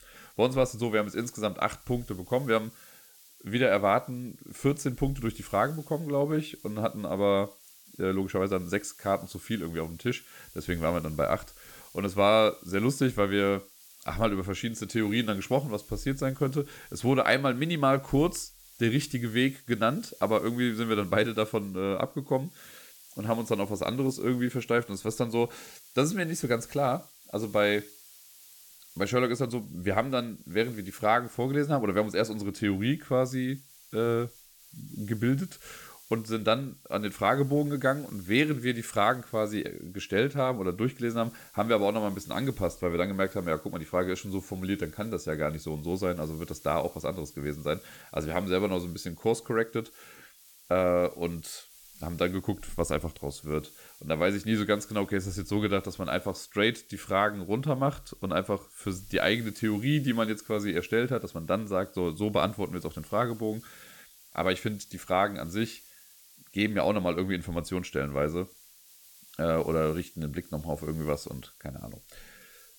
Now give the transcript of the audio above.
Bei uns war es so, wir haben jetzt insgesamt acht Punkte bekommen. Wir haben wieder erwarten, 14 Punkte durch die Fragen bekommen, glaube ich, und hatten aber logischerweise dann sechs Karten zu viel irgendwie auf dem Tisch. Deswegen waren wir dann bei acht. Und es war sehr lustig, weil wir mal über verschiedenste Theorien dann gesprochen, was passiert sein könnte. Es wurde einmal minimal kurz der richtige Weg genannt, aber irgendwie sind wir dann beide davon äh, abgekommen und haben uns dann auf was anderes irgendwie versteift und es war dann so, das ist mir nicht so ganz klar, also bei bei Sherlock ist dann halt so, wir haben dann, während wir die Fragen vorgelesen haben, oder wir haben uns erst unsere Theorie quasi äh, gebildet und sind dann an den Fragebogen gegangen und während wir die Fragen quasi gestellt haben oder durchgelesen haben, haben wir aber auch noch mal ein bisschen angepasst, weil wir dann gemerkt haben, ja, guck mal, die Frage ist schon so formuliert, dann kann das ja gar nicht so und so sein. Also wird das da auch was anderes gewesen sein. Also wir haben selber noch so ein bisschen Course-Corrected äh, und haben dann geguckt, was einfach draus wird. Und da weiß ich nie so ganz genau, okay, ist das jetzt so gedacht, dass man einfach straight die Fragen runter macht und einfach für die eigene Theorie, die man jetzt quasi erstellt hat, dass man dann sagt, so, so beantworten wir jetzt auch den Fragebogen. Aber ich finde, die Fragen an sich. Geben ja auch nochmal irgendwie Informationen stellenweise äh, oder richten den Blick nochmal auf irgendwas und keine Ahnung.